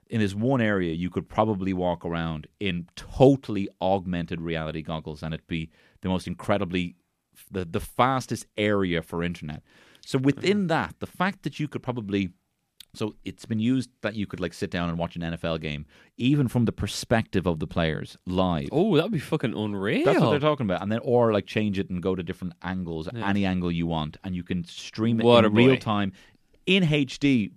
in this one area you could probably walk around in totally augmented reality goggles and it'd be the most incredibly the, the fastest area for internet so within mm-hmm. that the fact that you could probably so it's been used that you could like sit down and watch an NFL game, even from the perspective of the players live. Oh, that'd be fucking unreal. That's what they're talking about. And then or like change it and go to different angles, yeah. any angle you want, and you can stream it what in real way. time in HD